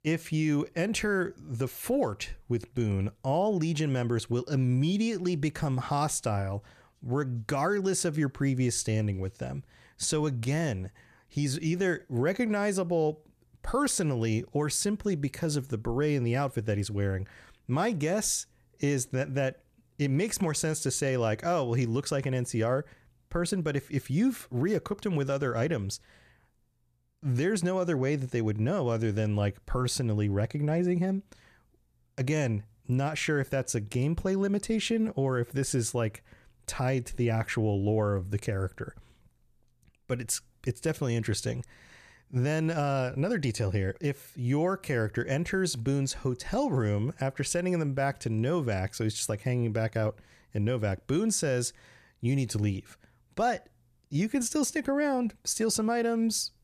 If you enter the fort with Boone, all Legion members will immediately become hostile, regardless of your previous standing with them. So again, he's either recognizable personally or simply because of the beret and the outfit that he's wearing. My guess is that, that it makes more sense to say like, oh well he looks like an NCR person, but if, if you've re him with other items, there's no other way that they would know other than like personally recognizing him. Again, not sure if that's a gameplay limitation or if this is like tied to the actual lore of the character. But it's it's definitely interesting. Then uh, another detail here. If your character enters Boone's hotel room after sending them back to Novak, so he's just like hanging back out in Novak, Boone says, You need to leave. But you can still stick around, steal some items,